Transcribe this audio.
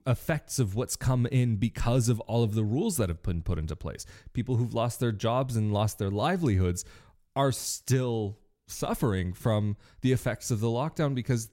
effects of what's come in because of all of the rules that have been put into place. People who've lost their jobs and lost their livelihoods are still suffering from the effects of the lockdown because